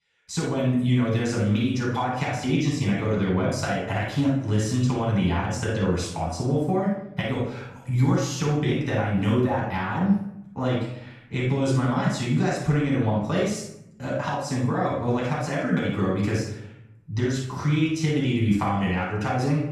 So, when, you know, there's a major podcast agency and I go to their website and I can't listen to one of the ads that they're responsible for and go, you're so big that I know that ad, like, it blows my mind. So, you guys putting it in one place uh, helps and grow or like helps everybody grow because there's creativity to be found in advertising